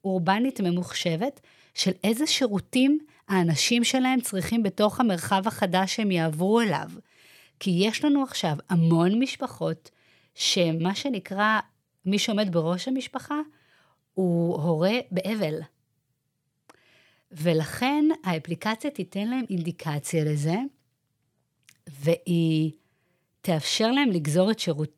אורבנית ממוחשבת של איזה שירותים האנשים שלהם צריכים בתוך המרחב החדש שהם יעברו אליו. כי יש לנו עכשיו המון משפחות שמה שנקרא, מי שעומד בראש המשפחה, הוא הורה באבל. ולכן האפליקציה תיתן להם אינדיקציה לזה, והיא תאפשר להם לגזור את